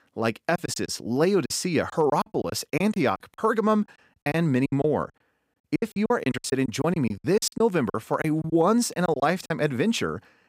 Like Ephesus, Laodicea, Hierapolis, Antioch, Pergamum, and many more. If you are interested in joining me this November for a once in a lifetime adventure